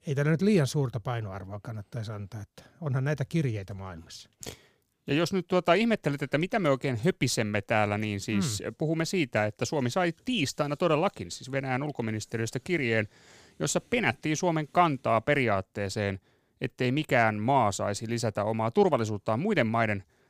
tällä nyt liian suurta painoarvoa kannattaisi antaa. Että onhan näitä kirjeitä maailmassa. Ja jos nyt tuota, ihmettelet, että mitä me oikein höpisemme täällä, niin siis hmm. puhumme siitä, että Suomi sai tiistaina todellakin siis Venäjän ulkoministeriöstä kirjeen, jossa penättiin Suomen kantaa periaatteeseen ettei mikään maa saisi lisätä omaa turvallisuuttaan muiden maiden